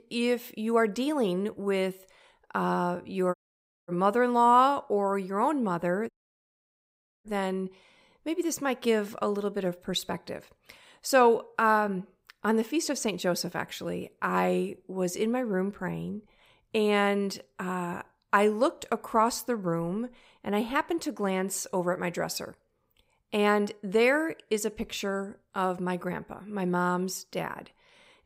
if you are dealing with uh, your mother in law or your own mother, then maybe this might give a little bit of perspective. So, um, on the Feast of St. Joseph, actually, I was in my room praying, and uh, I looked across the room, and I happened to glance over at my dresser. And there is a picture of my grandpa, my mom's dad.